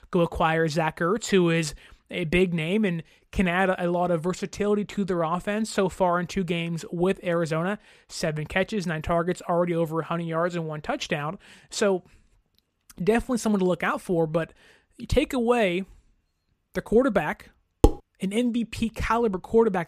go acquire Zach Ertz, who is a big name and can add a lot of versatility to their offense so far in two games with Arizona seven catches, nine targets, already over 100 yards, and one touchdown. So, definitely someone to look out for. But you take away the quarterback, an MVP caliber